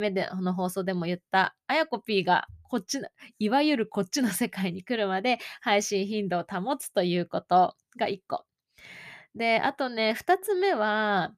目の放送でも言った「あやこ P がこ」がいわゆるこっちの世界に来るまで配信頻度を保つということが1個。であとね2つ目は